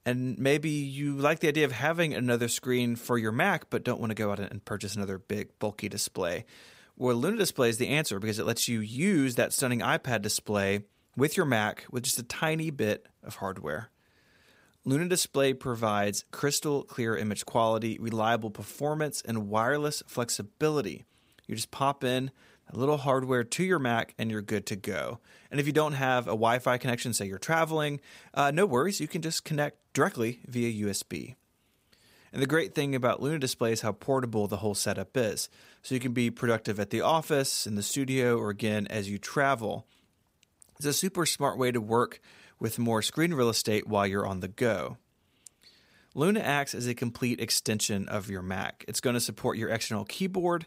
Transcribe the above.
And maybe you like the idea of having another screen for your Mac, but don't want to go out and purchase another big, bulky display. Well, Luna Display is the answer because it lets you use that stunning iPad display with your Mac with just a tiny bit of hardware. Luna Display provides crystal clear image quality, reliable performance, and wireless flexibility. You just pop in. A little hardware to your Mac, and you're good to go. And if you don't have a Wi Fi connection, say you're traveling, uh, no worries, you can just connect directly via USB. And the great thing about Luna Display is how portable the whole setup is. So you can be productive at the office, in the studio, or again as you travel. It's a super smart way to work with more screen real estate while you're on the go. Luna acts as a complete extension of your Mac. It's going to support your external keyboard